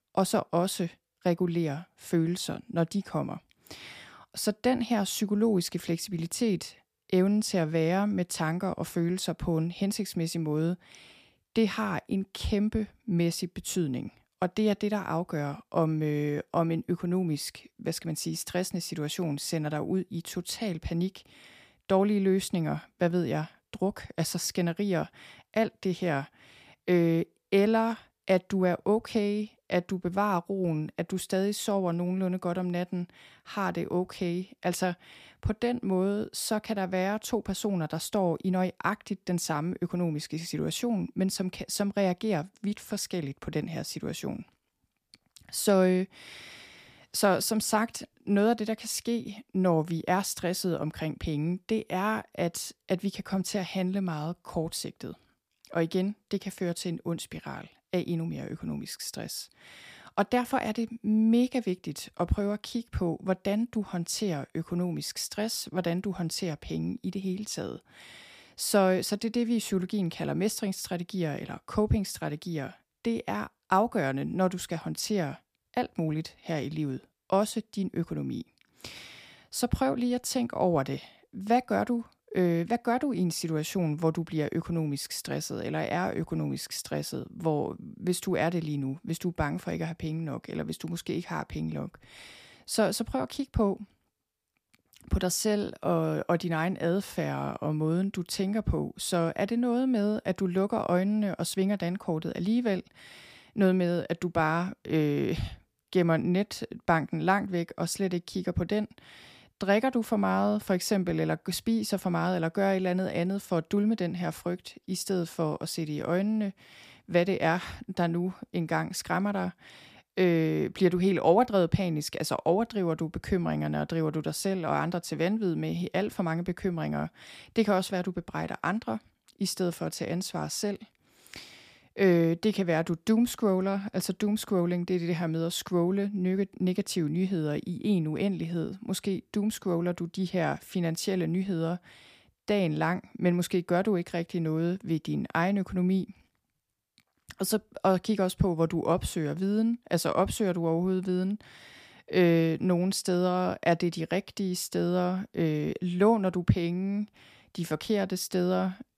og så også regulerer følelser, når de kommer. Så den her psykologiske fleksibilitet, evnen til at være med tanker og følelser på en hensigtsmæssig måde, det har en kæmpe mæssig betydning. Og det er det, der afgør, om, øh, om en økonomisk, hvad skal man sige, stressende situation sender dig ud i total panik, dårlige løsninger, hvad ved jeg, druk, altså skænderier, alt det her. Øh, eller at du er okay, at du bevarer roen, at du stadig sover nogenlunde godt om natten, har det okay. Altså på den måde, så kan der være to personer, der står i nøjagtigt den samme økonomiske situation, men som, som reagerer vidt forskelligt på den her situation. Så, øh, så som sagt, noget af det, der kan ske, når vi er stresset omkring penge, det er, at, at vi kan komme til at handle meget kortsigtet. Og igen, det kan føre til en ond spiral af endnu mere økonomisk stress. Og derfor er det mega vigtigt at prøve at kigge på, hvordan du håndterer økonomisk stress, hvordan du håndterer penge i det hele taget. Så, så det er det, vi i psykologien kalder mestringsstrategier eller copingstrategier. Det er afgørende, når du skal håndtere alt muligt her i livet, også din økonomi. Så prøv lige at tænke over det. Hvad gør du? Hvad gør du i en situation, hvor du bliver økonomisk stresset, eller er økonomisk stresset, hvor hvis du er det lige nu, hvis du er bange for ikke at have penge nok, eller hvis du måske ikke har penge nok? Så, så prøv at kigge på, på dig selv og, og din egen adfærd og måden, du tænker på. Så er det noget med, at du lukker øjnene og svinger dankortet alligevel? Noget med, at du bare øh, gemmer netbanken langt væk og slet ikke kigger på den? Drikker du for meget, for eksempel, eller spiser for meget, eller gør et eller andet, andet for at dulme den her frygt, i stedet for at se det i øjnene, hvad det er, der nu engang skræmmer dig? Øh, bliver du helt overdrevet panisk, altså overdriver du bekymringerne, og driver du dig selv og andre til vanvid med alt for mange bekymringer? Det kan også være, at du bebrejder andre, i stedet for at tage ansvar selv det kan være, at du doomscroller. Altså doomscrolling, det er det her med at scrolle negative nyheder i en uendelighed. Måske doomscroller du de her finansielle nyheder dagen lang, men måske gør du ikke rigtig noget ved din egen økonomi. Og så og kig også på, hvor du opsøger viden. Altså opsøger du overhovedet viden? nogle steder er det de rigtige steder? låner du penge? De forkerte steder.